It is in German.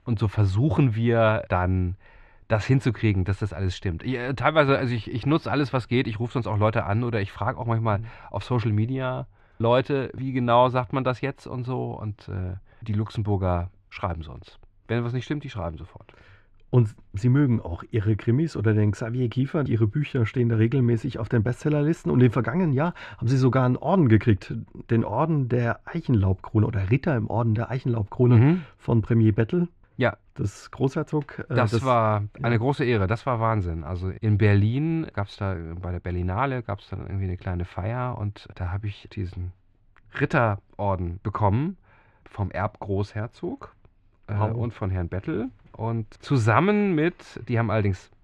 Und so versuchen wir dann das hinzukriegen, dass das alles stimmt. Ich, teilweise, also ich, ich nutze alles, was geht. Ich rufe sonst auch Leute an oder ich frage auch manchmal auf Social Media Leute, wie genau sagt man das jetzt und so. Und äh, die Luxemburger schreiben sonst. Wenn was nicht stimmt, die schreiben sofort. Und sie mögen auch Ihre Krimis oder den Xavier Kiefer und ihre Bücher stehen da regelmäßig auf den Bestsellerlisten. Und im vergangenen Jahr haben sie sogar einen Orden gekriegt. Den Orden der Eichenlaubkrone oder Ritter im Orden der Eichenlaubkrone mhm. von Premier Bettel. Ja. Großherzog, äh, das Großherzog. Das war eine ja. große Ehre, das war Wahnsinn. Also in Berlin gab es da bei der Berlinale gab es dann irgendwie eine kleine Feier und da habe ich diesen Ritterorden bekommen vom Erbgroßherzog äh, äh, und von Herrn Bettel. Und zusammen mit, die haben allerdings,